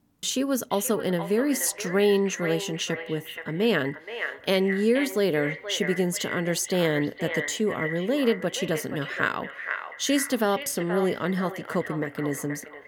She was also in a very strange relationship with a man. And years later, she begins to understand that the two are related, but she doesn't know how. She's developed some really unhealthy coping mechanisms.